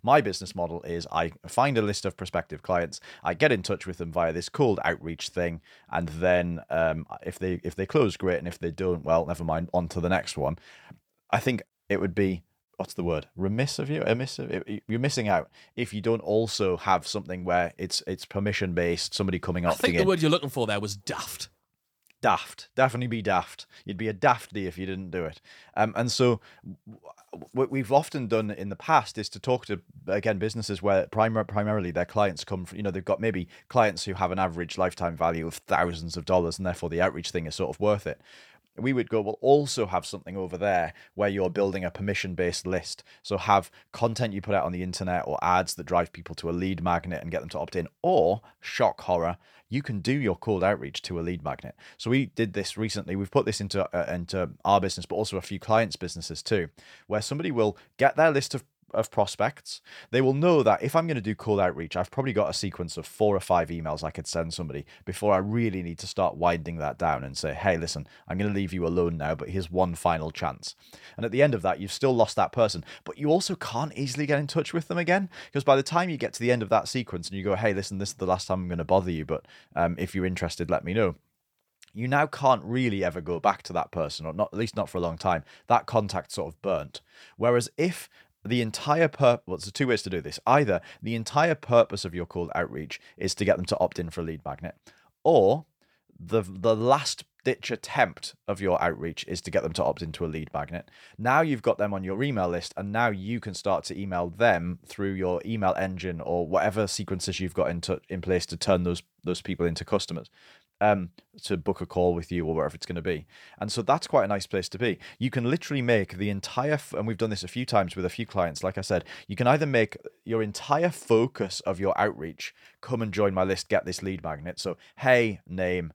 my business model is I find a list of prospective clients, I get in touch with them via this cold outreach thing, and then um, if they if they close great, and if they don't, well, never mind, on to the next one. I think it would be what's the word, remiss of you, you're missing out if you don't also have something where it's it's permission-based. Somebody coming up. I think the in. word you're looking for there was daft. Daft, definitely be daft. You'd be a dafty if you didn't do it. Um, and so, what w- we've often done in the past is to talk to, again, businesses where prim- primarily their clients come from, you know, they've got maybe clients who have an average lifetime value of thousands of dollars, and therefore the outreach thing is sort of worth it. We would go. We'll also have something over there where you're building a permission-based list. So have content you put out on the internet or ads that drive people to a lead magnet and get them to opt in. Or shock horror, you can do your cold outreach to a lead magnet. So we did this recently. We've put this into uh, into our business, but also a few clients' businesses too, where somebody will get their list of. Of prospects, they will know that if I'm going to do cold outreach, I've probably got a sequence of four or five emails I could send somebody before I really need to start winding that down and say, "Hey, listen, I'm going to leave you alone now." But here's one final chance. And at the end of that, you've still lost that person, but you also can't easily get in touch with them again because by the time you get to the end of that sequence and you go, "Hey, listen, this is the last time I'm going to bother you," but um, if you're interested, let me know. You now can't really ever go back to that person, or not at least not for a long time. That contact sort of burnt. Whereas if the entire purpose well, two ways to do this either the entire purpose of your called outreach is to get them to opt in for a lead magnet or the the last ditch attempt of your outreach is to get them to opt into a lead magnet now you've got them on your email list and now you can start to email them through your email engine or whatever sequences you've got in, to- in place to turn those those people into customers um, to book a call with you or wherever it's going to be. And so that's quite a nice place to be. You can literally make the entire, f- and we've done this a few times with a few clients, like I said, you can either make your entire focus of your outreach come and join my list, get this lead magnet. So, hey, name.